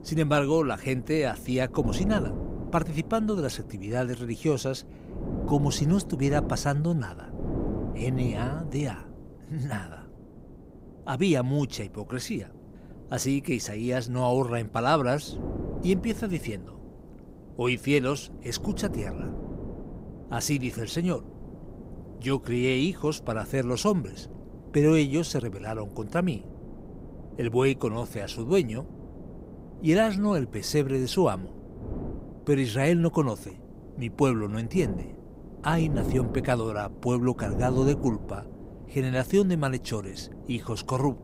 Sin embargo, la gente hacía como si nada, participando de las actividades religiosas como si no estuviera pasando nada. n a a nada. Había mucha hipocresía. Así que Isaías no ahorra en palabras y empieza diciendo: Hoy cielos, escucha tierra. Así dice el Señor. Yo crié hijos para hacer los hombres, pero ellos se rebelaron contra mí. El buey conoce a su dueño, y el asno el pesebre de su amo. Pero Israel no conoce, mi pueblo no entiende. Hay nación pecadora, pueblo cargado de culpa, generación de malhechores, hijos